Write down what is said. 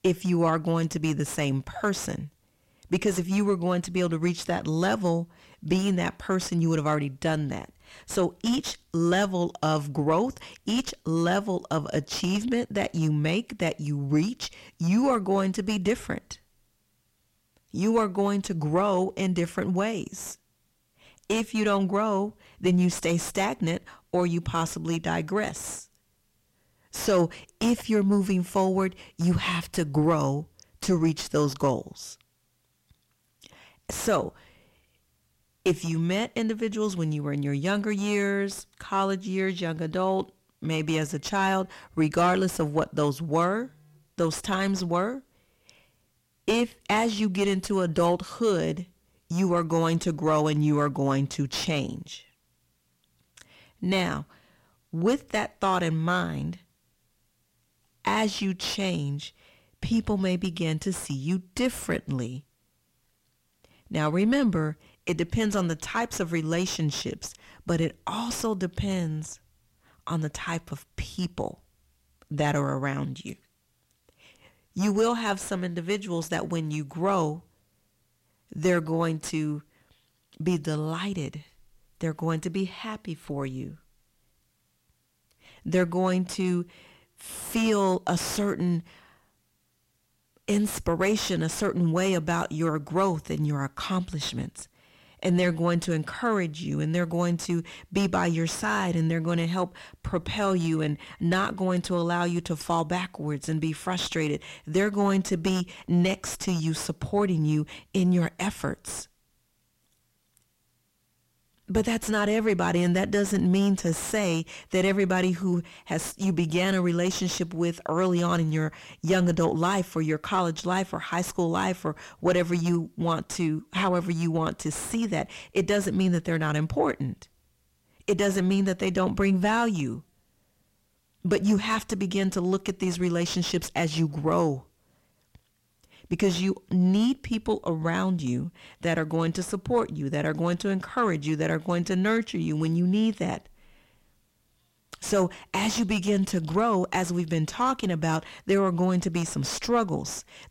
if you are going to be the same person. Because if you were going to be able to reach that level, being that person, you would have already done that. So each level of growth, each level of achievement that you make, that you reach, you are going to be different. You are going to grow in different ways. If you don't grow, then you stay stagnant or you possibly digress. So, if you're moving forward, you have to grow to reach those goals. So, if you met individuals when you were in your younger years, college years, young adult, maybe as a child, regardless of what those were, those times were, if as you get into adulthood, you are going to grow and you are going to change. Now, with that thought in mind, as you change, people may begin to see you differently. Now, remember, it depends on the types of relationships, but it also depends on the type of people that are around you. You will have some individuals that, when you grow, they're going to be delighted. They're going to be happy for you. They're going to feel a certain inspiration, a certain way about your growth and your accomplishments. And they're going to encourage you and they're going to be by your side and they're going to help propel you and not going to allow you to fall backwards and be frustrated. They're going to be next to you, supporting you in your efforts but that's not everybody and that doesn't mean to say that everybody who has you began a relationship with early on in your young adult life or your college life or high school life or whatever you want to however you want to see that it doesn't mean that they're not important it doesn't mean that they don't bring value but you have to begin to look at these relationships as you grow because you need people around you that are going to support you, that are going to encourage you, that are going to nurture you when you need that. So, as you begin to grow, as we've been talking about, there are going to be some struggles.